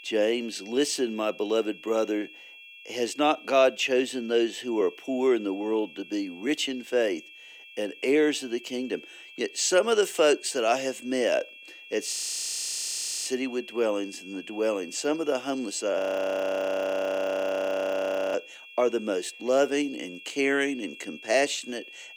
James, listen, my beloved brother. Has not God chosen those who are poor in the world to be rich in faith and heirs of the kingdom? Yet some of the folks that I have met at City with Dwellings and the dwellings, some of the homeless have, are the most loving and caring and compassionate